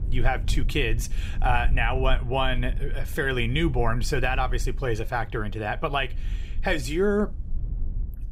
you have two kids, uh, now one fairly newborn, so that obviously plays a factor into that. But like. Has your